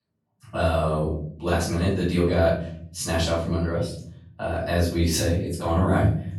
uh, last minute the deal got snatched out from under us uh, as we say it's gone awry